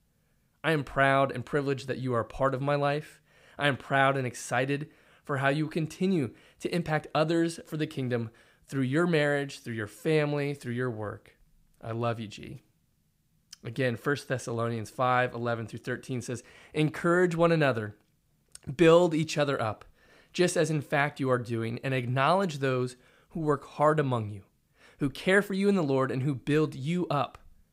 I am proud and privileged that you are a part of my life. I am proud and excited for how you continue to impact others for the kingdom through your marriage, through your family, through your work. I love you, G. Again, 1 Thessalonians five eleven through thirteen says, "Encourage one another." Build each other up, just as in fact you are doing, and acknowledge those who work hard among you, who care for you in the Lord, and who build you up.